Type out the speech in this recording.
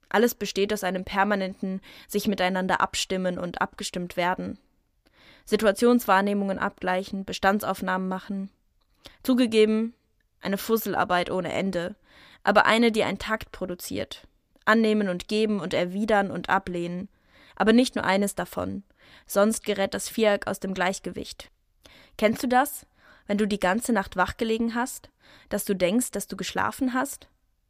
Alles besteht aus einem permanenten sich miteinander abstimmen und abgestimmt werden. Situationswahrnehmungen abgleichen, Bestandsaufnahmen machen. Zugegeben, eine Fusselarbeit ohne Ende, aber eine, die einen Takt produziert. Annehmen und geben und erwidern und ablehnen, aber nicht nur eines davon. Sonst gerät das Viereck aus dem Gleichgewicht. Kennst du das, wenn du die ganze Nacht wachgelegen hast, dass du denkst, dass du geschlafen hast?